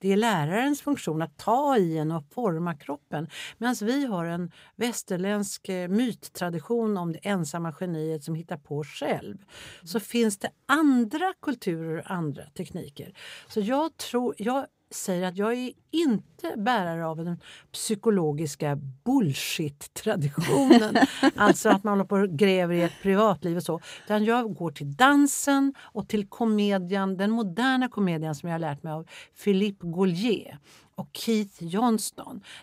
Det är lärarens funktion att ta igen och forma kroppen. Medan vi har en västerländsk myt tradition om det ensamma geniet som hittar på själv, så finns det andra kulturer och andra tekniker. så jag tror, jag tror, säger att jag är inte bärare av den psykologiska bullshit-traditionen. Alltså att man håller på och gräver i ett privatliv. och så. Den jag går till dansen och till komedien, den moderna komedian som jag har lärt mig av Philippe Gaullier och Keith Johnston.